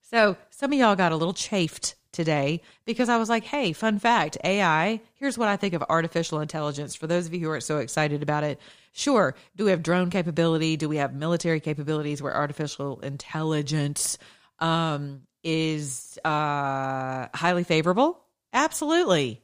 So some of y'all got a little chafed. Today, because I was like, hey, fun fact AI, here's what I think of artificial intelligence. For those of you who aren't so excited about it, sure, do we have drone capability? Do we have military capabilities where artificial intelligence um, is uh, highly favorable? Absolutely.